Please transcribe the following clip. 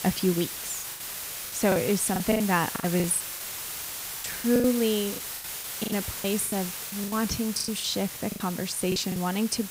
a few weeks so it was something that i was truly in a place of wanting to shift the conversation wanting to